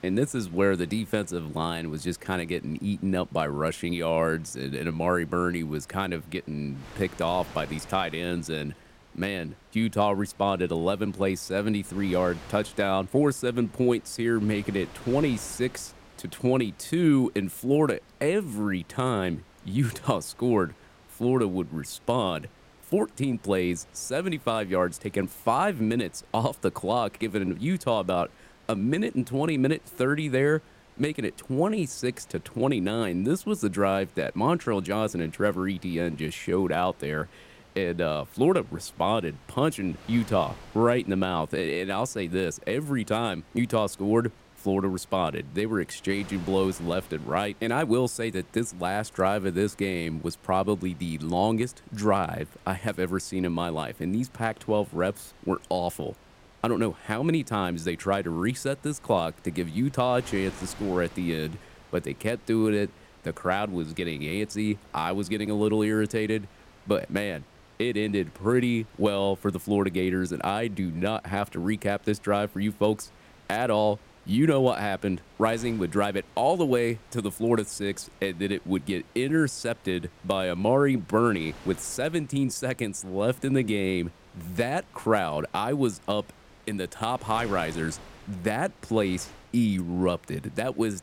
and this is where the defensive line was just kind of getting eaten up by rushing yards, and, and Amari Bernie was kind of getting picked off by these tight ends and. Man, Utah responded. Eleven plays, 73 yard touchdown, four seven points here, making it 26 to 22 in Florida. Every time Utah scored, Florida would respond. 14 plays, 75 yards, taking five minutes off the clock, giving Utah about a minute and twenty minute thirty there, making it 26 to 29. This was the drive that Montreal Johnson and Trevor Etienne just showed out there. And uh, Florida responded, punching Utah right in the mouth. And, and I'll say this every time Utah scored, Florida responded. They were exchanging blows left and right. And I will say that this last drive of this game was probably the longest drive I have ever seen in my life. And these Pac 12 reps were awful. I don't know how many times they tried to reset this clock to give Utah a chance to score at the end, but they kept doing it. The crowd was getting antsy. I was getting a little irritated. But man, it ended pretty well for the Florida Gators, and I do not have to recap this drive for you folks at all. You know what happened. Rising would drive it all the way to the Florida Six, and then it would get intercepted by Amari Bernie with 17 seconds left in the game. That crowd, I was up in the top high risers, that place erupted. That was